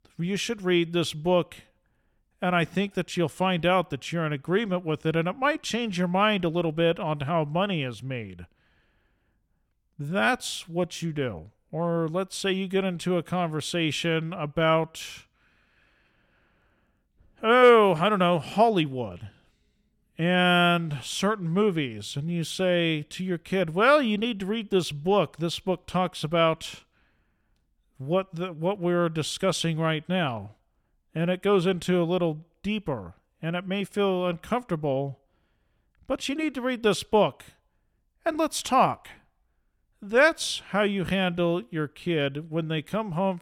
you should read this book, and I think that you'll find out that you're in agreement with it, and it might change your mind a little bit on how money is made. That's what you do. Or let's say you get into a conversation about, oh, I don't know, Hollywood and certain movies and you say to your kid well you need to read this book this book talks about what, the, what we're discussing right now and it goes into a little deeper and it may feel uncomfortable but you need to read this book and let's talk that's how you handle your kid when they come home